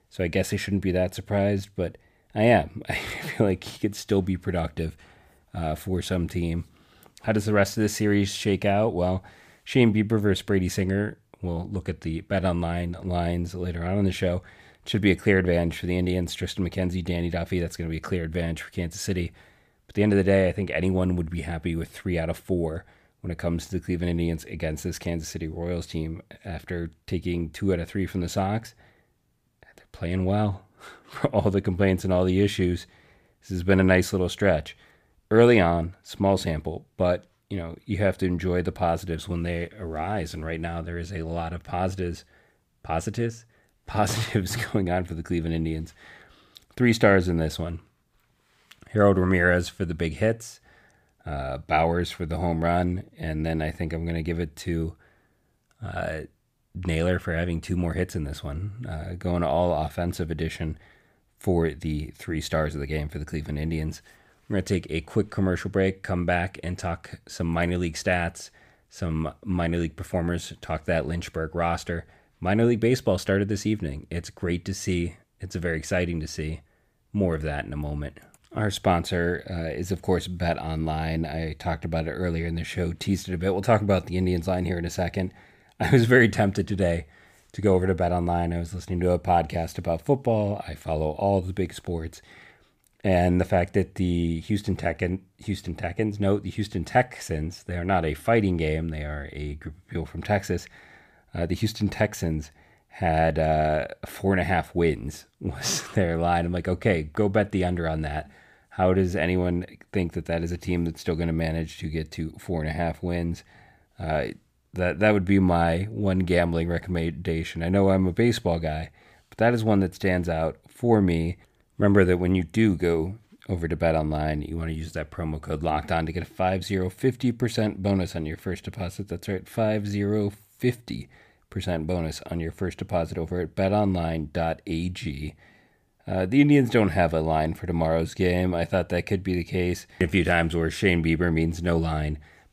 so I guess he shouldn't be that surprised. But I am. I feel like he could still be productive uh, for some team. How does the rest of the series shake out? Well, Shane Bieber versus Brady Singer. We'll look at the bet online lines later on in the show. It should be a clear advantage for the Indians. Tristan McKenzie, Danny Duffy. That's going to be a clear advantage for Kansas City. But at the end of the day, I think anyone would be happy with three out of four when it comes to the Cleveland Indians against this Kansas City Royals team after taking two out of three from the Sox. They're playing well for all the complaints and all the issues. This has been a nice little stretch. Early on, small sample, but you know you have to enjoy the positives when they arise. And right now, there is a lot of positives, positives, positives going on for the Cleveland Indians. Three stars in this one. Harold Ramirez for the big hits, uh, Bowers for the home run, and then I think I'm going to give it to uh, Naylor for having two more hits in this one. Uh, going to all offensive edition for the three stars of the game for the Cleveland Indians. We're going to take a quick commercial break, come back, and talk some minor league stats, some minor league performers, talk that Lynchburg roster. Minor league baseball started this evening. It's great to see. It's very exciting to see more of that in a moment. Our sponsor uh, is, of course, Bet Online. I talked about it earlier in the show, teased it a bit. We'll talk about the Indians line here in a second. I was very tempted today to go over to Bet Online. I was listening to a podcast about football, I follow all the big sports. And the fact that the Houston Tech and Houston Texans, no, the Houston Texans, they are not a fighting game. They are a group of people from Texas. Uh, the Houston Texans had uh, four and a half wins, was their line. I'm like, okay, go bet the under on that. How does anyone think that that is a team that's still going to manage to get to four and a half wins? Uh, that, that would be my one gambling recommendation. I know I'm a baseball guy, but that is one that stands out for me. Remember that when you do go over to BetOnline, you want to use that promo code Locked On to get a five zero fifty 50% bonus on your first deposit. That's right, Five zero fifty 50% bonus on your first deposit over at BetOnline.ag. Uh, the Indians don't have a line for tomorrow's game. I thought that could be the case. A few times where Shane Bieber means no line,